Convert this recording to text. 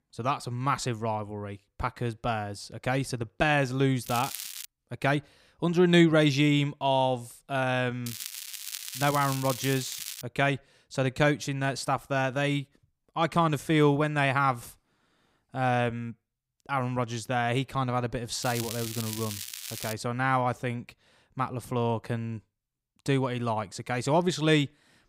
so that's a massive rivalry packers bears okay so the bears lose that okay under a new regime of um no aaron rodgers okay so the coaching that stuff there they i kind of feel when they have um aaron rodgers there he kind of had a bit of say what they was gonna run. Okay, so now I think Matt Lafleur can do what he likes. Okay, so obviously